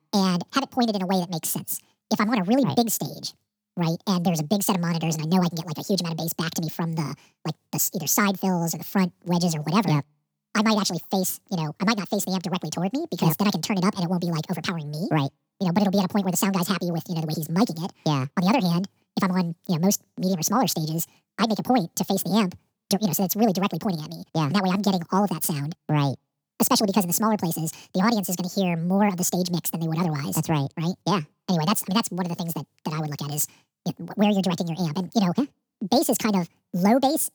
and have it pointed in a way that makes sense if i'm on a really right. big stage right and there's a big set of monitors and i know i can get like a huge amount of bass back to me from the the either side fills or the front wedges or whatever. Yep. I might actually face, you know, I might not face the amp directly toward me because yep. then I can turn it up and it won't be like overpowering me, right? You know, but it'll be at a point where the sound guy's happy with you know the way he's miking it. Yeah. On the other hand, if I'm on you know most medium or smaller stages, I make a point to face the amp you know so that it's really directly pointing at me yeah and that way i'm getting all of that sound right especially because in the smaller places the audience is going to hear more of the stage mix than they would otherwise that's right right yeah anyway that's i mean that's one of the things that that i would look at is you know, where you're directing your amp and you know yeah. bass is kind of low bass